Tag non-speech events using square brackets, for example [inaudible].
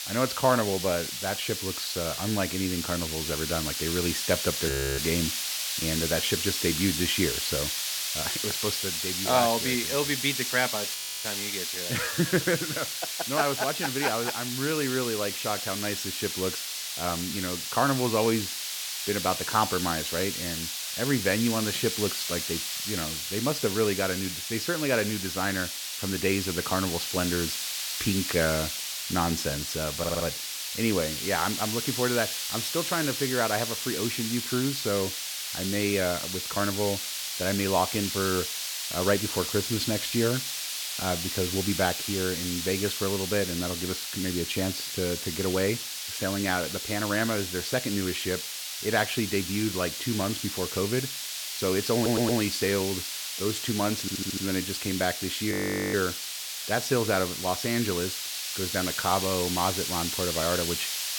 I know it's Carnival, but that ship looks uh, unlike anything Carnival's ever done. Like they really stepped up their game, and that ship just debuted this year. So uh, it was supposed to debut. Uh, last it'll year. be it'll be beat the crap by the time you get to it. [laughs] no, no, I was watching a video. I was. I'm really, really like shocked how nice this ship looks. Um, you know, Carnival's always been about the compromise, right? And every venue on the ship looks like they. You know, they must have really got a new. They certainly got a new designer from the days of the Carnival Splendors, pink. Uh, Nonsense, uh, but anyway, yeah, I'm I'm looking forward to that. I'm still trying to figure out. I have a free ocean view cruise, so I may uh, with Carnival that I may lock in for uh, right before Christmas next year uh, because we'll be back here in Vegas for a little bit, and that'll give us maybe a chance to to get away. Sailing out the Panorama is their second newest ship. It actually debuted like two months before COVID, so it's only sailed those two months, and then it just came back this year. That sails out of Los Angeles. Was down to cabo mazatlan, puerto vallarta, which